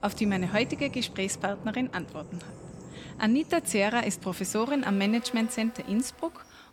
auf die meine heutige Gesprächspartnerin Antworten hat. Anita Zera ist Professorin am Management Center Innsbruck